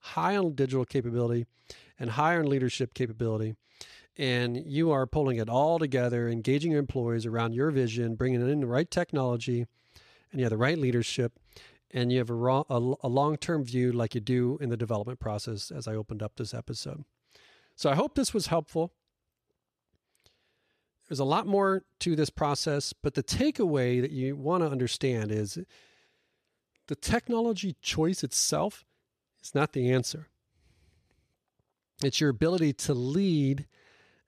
high on digital capability and high on leadership capability and you are pulling it all together engaging your employees around your vision bringing in the right technology and you have the right leadership and you have a long term view like you do in the development process as I opened up this episode. So I hope this was helpful. There's a lot more to this process, but the takeaway that you want to understand is the technology choice itself is not the answer. It's your ability to lead